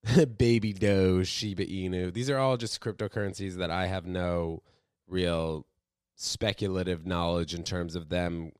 baby doge, Shiba Inu. These are all just cryptocurrencies that I have no real speculative knowledge in terms of them,